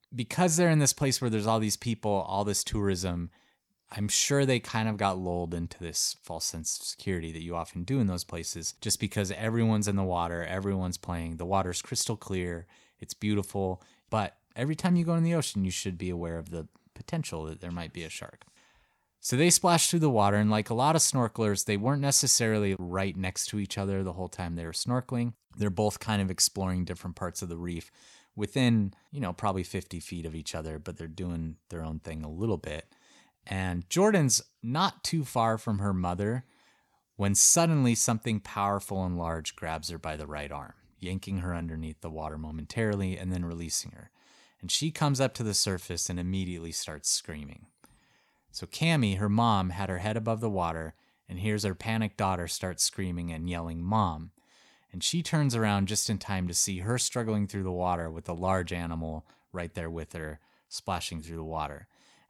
because they're in this place where there's all these people all this tourism i'm sure they kind of got lulled into this false sense of security that you often do in those places just because everyone's in the water everyone's playing the water's crystal clear it's beautiful but every time you go in the ocean you should be aware of the potential that there might be a shark so they splash through the water, and like a lot of snorkelers, they weren't necessarily right next to each other the whole time they were snorkeling. They're both kind of exploring different parts of the reef within, you know, probably 50 feet of each other, but they're doing their own thing a little bit. And Jordan's not too far from her mother when suddenly something powerful and large grabs her by the right arm, yanking her underneath the water momentarily and then releasing her. And she comes up to the surface and immediately starts screaming. So Cami, her mom, had her head above the water and here's her panicked daughter start screaming and yelling, "Mom!" And she turns around just in time to see her struggling through the water with a large animal right there with her splashing through the water.